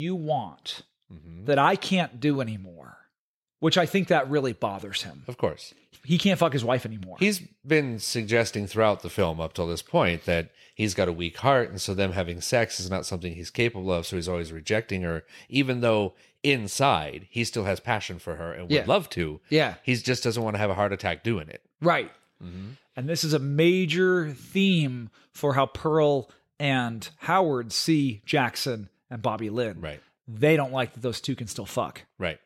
want mm-hmm. that I can't do anymore. Which I think that really bothers him. Of course. He can't fuck his wife anymore. He's been suggesting throughout the film up till this point that he's got a weak heart, and so them having sex is not something he's capable of. So he's always rejecting her, even though inside he still has passion for her and would yeah. love to. Yeah. He just doesn't want to have a heart attack doing it. Right. Mm-hmm. And this is a major theme for how Pearl and Howard see Jackson and Bobby Lynn. Right. They don't like that those two can still fuck. Right.